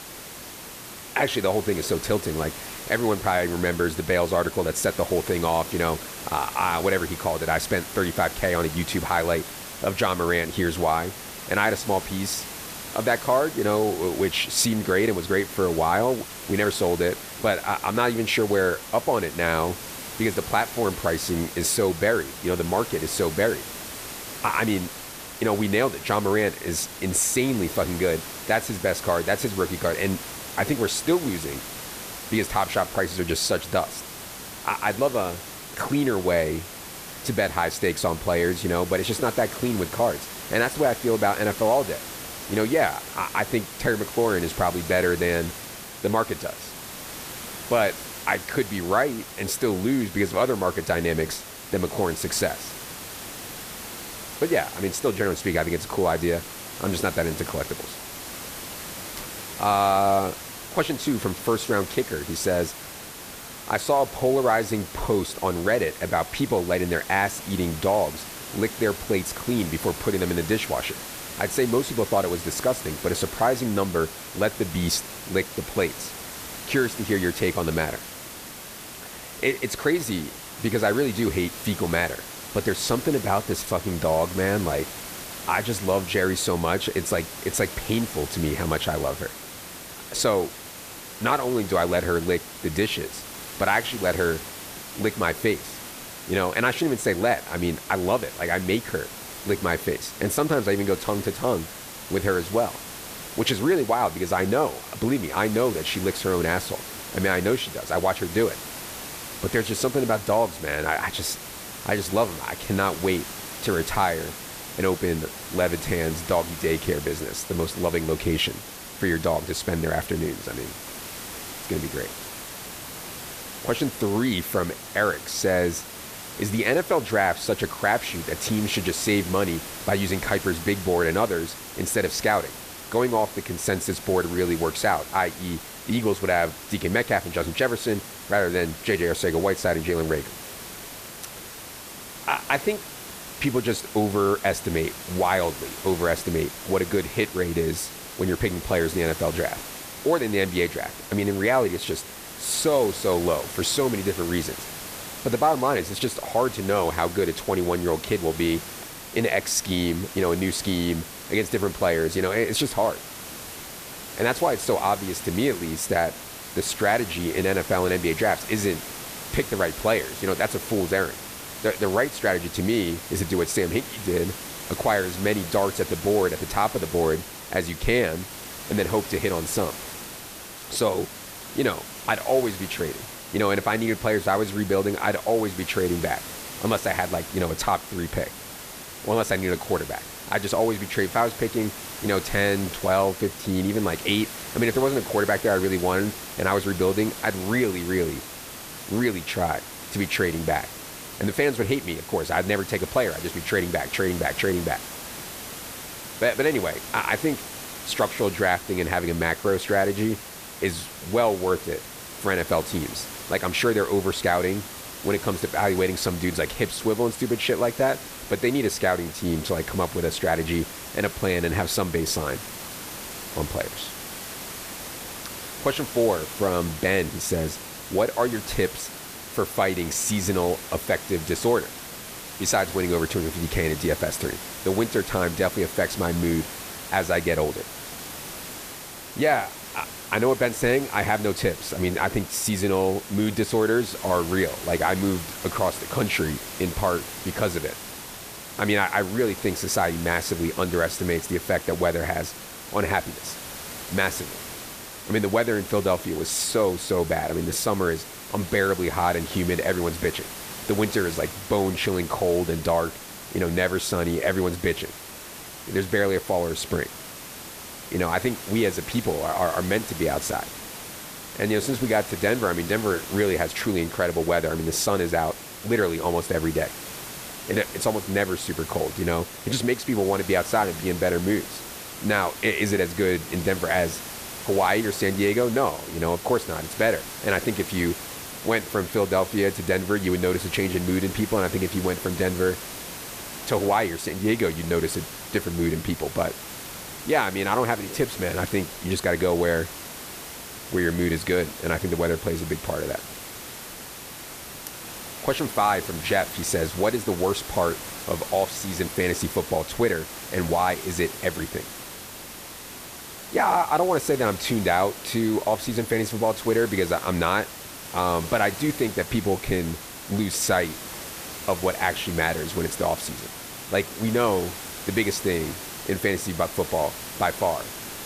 Actually, the whole thing is so tilting. Like everyone probably remembers the Bales article that set the whole thing off, you know, uh, I, whatever he called it. I spent 35K on a YouTube highlight of John Morant. Here's why. And I had a small piece of that card, you know, which seemed great and was great for a while. We never sold it, but I, I'm not even sure we're up on it now because the platform pricing is so buried. You know, the market is so buried. I, I mean, you know, we nailed it. John Morant is insanely fucking good. That's his best card, that's his rookie card. And I think we're still losing because top shop prices are just such dust. I'd love a cleaner way to bet high stakes on players, you know, but it's just not that clean with cards. And that's the way I feel about NFL all day. You know, yeah, I think Terry McLaurin is probably better than the market does, but I could be right and still lose because of other market dynamics than McLaurin's success. But yeah, I mean, still generally speaking, I think it's a cool idea. I'm just not that into collectibles. Uh, question two from first round kicker. He says, "I saw a polarizing post on Reddit about people letting their ass-eating dogs lick their plates clean before putting them in the dishwasher. I'd say most people thought it was disgusting, but a surprising number let the beast lick the plates. Curious to hear your take on the matter. It, it's crazy because I really do hate fecal matter, but there's something about this fucking dog, man. Like I just love Jerry so much. It's like it's like painful to me how much I love her." so not only do i let her lick the dishes but i actually let her lick my face you know and i shouldn't even say let i mean i love it like i make her lick my face and sometimes i even go tongue to tongue with her as well which is really wild because i know believe me i know that she licks her own asshole i mean i know she does i watch her do it but there's just something about dogs man i, I just i just love them i cannot wait to retire and open levitan's doggy daycare business the most loving location for your dog to spend their afternoons. I mean, it's going to be great. Question three from Eric says, "Is the NFL draft such a crapshoot that teams should just save money by using Kuiper's Big Board and others instead of scouting? Going off the consensus board really works out. I.e., the Eagles would have DK Metcalf and Justin Jefferson rather than JJ Sega whiteside and Jalen Rager." I-, I think people just overestimate wildly overestimate what a good hit rate is. When you're picking players in the NFL draft or in the NBA draft. I mean, in reality, it's just so, so low for so many different reasons. But the bottom line is, it's just hard to know how good a 21 year old kid will be in X scheme, you know, a new scheme against different players. You know, it's just hard. And that's why it's so obvious to me, at least, that the strategy in NFL and NBA drafts isn't pick the right players. You know, that's a fool's errand. The, the right strategy to me is to do what Sam Hinkie did acquire as many darts at the board, at the top of the board. As you can, and then hope to hit on some. So, you know, I'd always be trading, you know, and if I needed players I was rebuilding, I'd always be trading back, unless I had like, you know, a top three pick, or unless I needed a quarterback. I'd just always be trading. If I was picking, you know, 10, 12, 15, even like eight, I mean, if there wasn't a quarterback there I really wanted and I was rebuilding, I'd really, really, really try to be trading back. And the fans would hate me, of course. I'd never take a player, I'd just be trading back, trading back, trading back. But anyway, I think structural drafting and having a macro strategy is well worth it for NFL teams. Like I'm sure they're over scouting when it comes to evaluating some dudes like hip swivel and stupid shit like that. But they need a scouting team to like come up with a strategy and a plan and have some baseline on players. Question four from Ben. He says, what are your tips for fighting seasonal affective disorder besides winning over 250k in a DFS tourney? The winter time definitely affects my mood as I get older. Yeah, I know what Ben's saying. I have no tips. I mean, I think seasonal mood disorders are real. Like, I moved across the country in part because of it. I mean, I really think society massively underestimates the effect that weather has on happiness massively. I mean, the weather in Philadelphia was so, so bad. I mean, the summer is unbearably hot and humid. Everyone's bitching. The winter is like bone chilling, cold, and dark. You know, never sunny. Everyone's bitching. There's barely a fall or a spring. You know, I think we as a people are, are, are meant to be outside. And, you know, since we got to Denver, I mean, Denver really has truly incredible weather. I mean, the sun is out literally almost every day. And it, it's almost never super cold. You know, it just makes people want to be outside and be in better moods. Now, is it as good in Denver as Hawaii or San Diego? No, you know, of course not. It's better. And I think if you went from Philadelphia to Denver, you would notice a change in mood in people. And I think if you went from Denver, to Hawaii or San Diego, you'd notice a different mood in people. But yeah, I mean, I don't have any tips, man. I think you just got to go where where your mood is good, and I think the weather plays a big part of that. Question five from Jeff: He says, "What is the worst part of off-season fantasy football Twitter, and why is it everything?" Yeah, I don't want to say that I'm tuned out to offseason fantasy football Twitter because I'm not, um, but I do think that people can lose sight. Of what actually matters when it's the offseason. Like, we know the biggest thing in fantasy football by far